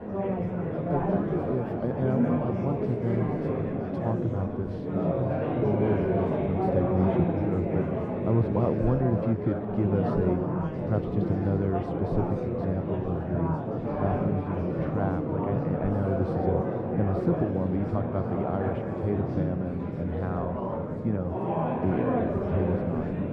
I wonder if, and I, w- I want to then t- talk about this movement from stagnation to growth. But I was, I wondered if you could give us a perhaps just another specific example of the Malthusian trap. Like, I, I know this is a kind of a simple one, but you talk about the Irish potato famine and how, you know, it, the potato's not